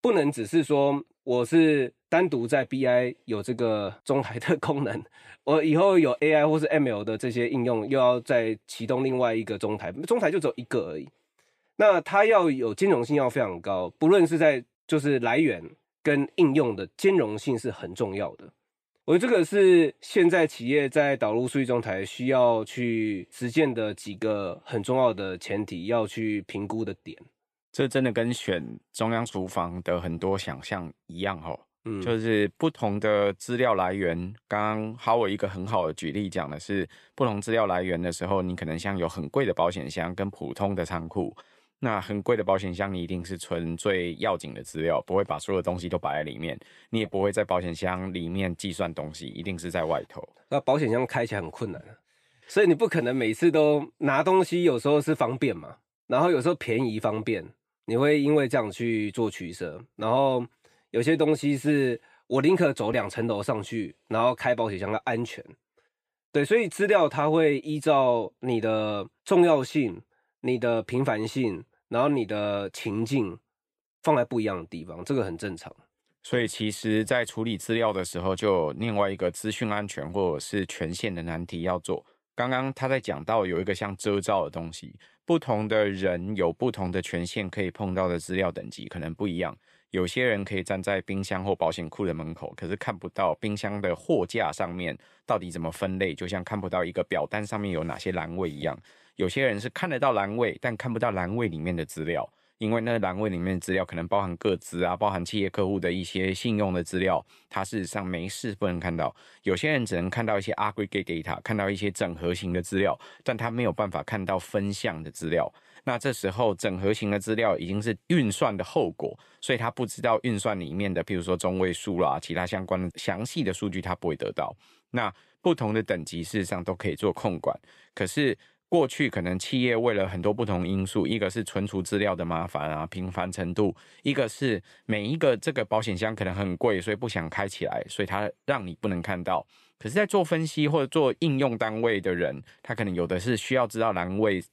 不能只是说我是。单独在 BI 有这个中台的功能，我以后有 AI 或是 ML 的这些应用，又要再启动另外一个中台。中台就只有一个而已，那它要有兼容性要非常高，不论是在就是来源跟应用的兼容性是很重要的。我觉得这个是现在企业在导入数据中台需要去实践的几个很重要的前提，要去评估的点。这真的跟选中央厨房的很多想象一样哦。嗯，就是不同的资料来源。刚刚哈，我一个很好的举例讲的是，不同资料来源的时候，你可能像有很贵的保险箱跟普通的仓库。那很贵的保险箱，你一定是存最要紧的资料，不会把所有的东西都摆在里面。你也不会在保险箱里面计算东西，一定是在外头。那保险箱开起来很困难，所以你不可能每次都拿东西。有时候是方便嘛，然后有时候便宜方便，你会因为这样去做取舍，然后。有些东西是我宁可走两层楼上去，然后开保险箱的安全。对，所以资料它会依照你的重要性、你的频繁性，然后你的情境放在不一样的地方，这个很正常。所以其实，在处理资料的时候，就有另外一个资讯安全或者是权限的难题要做。刚刚他在讲到有一个像遮罩的东西，不同的人有不同的权限，可以碰到的资料等级可能不一样。有些人可以站在冰箱或保险库的门口，可是看不到冰箱的货架上面到底怎么分类，就像看不到一个表单上面有哪些栏位一样。有些人是看得到栏位，但看不到栏位里面的资料，因为那栏位里面的资料可能包含各资啊，包含企业客户的一些信用的资料，他事实上没事不能看到。有些人只能看到一些 aggregate data，看到一些整合型的资料，但他没有办法看到分项的资料。那这时候，整合型的资料已经是运算的后果，所以它不知道运算里面的，譬如说中位数啦、啊，其他相关的详细的数据，它不会得到。那不同的等级事实上都可以做控管，可是过去可能企业为了很多不同因素，一个是存储资料的麻烦啊，频繁程度，一个是每一个这个保险箱可能很贵，所以不想开起来，所以它让你不能看到。可是，在做分析或者做应用单位的人，他可能有的是需要知道栏位